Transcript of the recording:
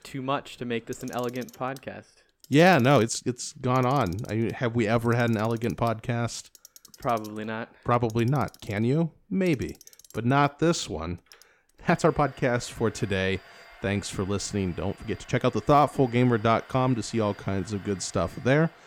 too much to make this an elegant podcast yeah no it's it's gone on I, have we ever had an elegant podcast probably not probably not can you maybe but not this one that's our podcast for today thanks for listening don't forget to check out the thoughtful to see all kinds of good stuff there